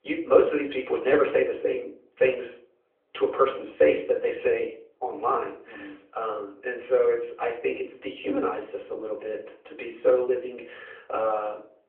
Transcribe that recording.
You, most of these people would never say the same things to a person's face that they say online. Mm-hmm. Um, and so it's. I think it's dehumanized us a little bit to be so living. Uh,